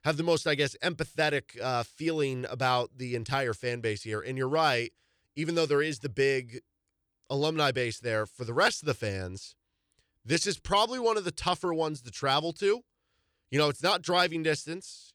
have the most, I guess, empathetic uh, feeling about the entire fan base here. And you're right, even though there is the big alumni base there for the rest of the fans, this is probably one of the tougher ones to travel to. You know, it's not driving distance.